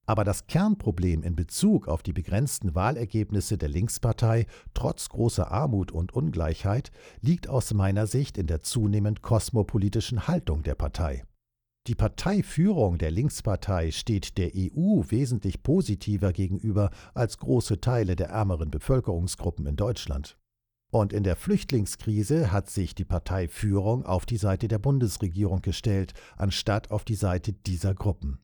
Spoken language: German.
Aber das Kernproblem in Bezug auf die begrenzten Wahlergebnisse der Linkspartei, trotz großer Armut und Ungleichheit, liegt aus meiner Sicht in der zunehmend kosmopolitischen Haltung der Partei. Die Parteiführung der Linkspartei steht der EU wesentlich positiver gegenüber als große Teile der ärmeren Bevölkerungsgruppen in Deutschland. Und in der Flüchtlingskrise hat sich die Parteiführung auf die Seite der Bundesregierung gestellt, anstatt auf die Seite dieser Gruppen.